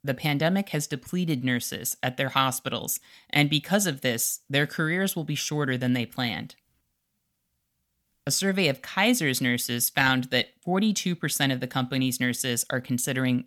the pandemic has depleted nurses at their hospitals, and because of this, their careers will be shorter than they planned. A survey of Kaiser's nurses found that 42% of the company's nurses are considering